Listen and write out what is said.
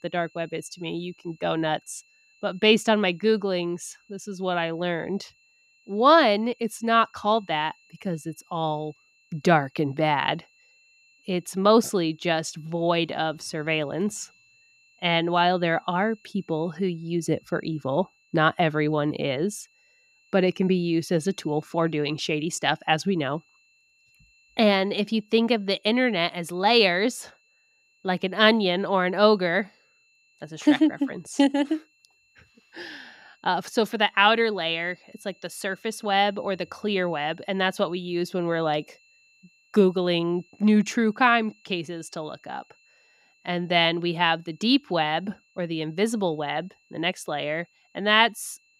the dark web is to me, you can go nuts. But based on my Googlings, this is what I learned one, it's not called that because it's all dark and bad it's mostly just void of surveillance and while there are people who use it for evil not everyone is but it can be used as a tool for doing shady stuff as we know and if you think of the internet as layers like an onion or an ogre that's a shrek reference uh, so for the outer layer it's like the surface web or the clear web and that's what we use when we're like Googling new true crime cases to look up. And then we have the deep web or the invisible web, the next layer. And that's